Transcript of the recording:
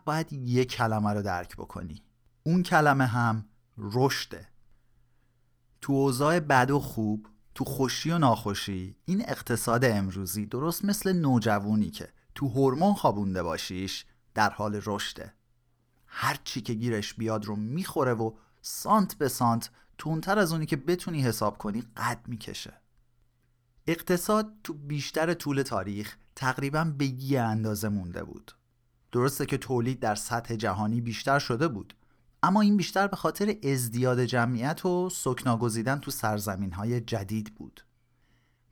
باید یک کلمه رو درک بکنی اون کلمه هم رشد تو اوضاع بد و خوب تو خوشی و ناخوشی این اقتصاد امروزی درست مثل نوجوانی که تو هورمون خوابونده باشیش در حال رشده هرچی که گیرش بیاد رو میخوره و سانت به سانت تونتر از اونی که بتونی حساب کنی قد میکشه اقتصاد تو بیشتر طول تاریخ تقریبا به یه اندازه مونده بود درسته که تولید در سطح جهانی بیشتر شده بود اما این بیشتر به خاطر ازدیاد جمعیت و سکناگزیدن تو سرزمین های جدید بود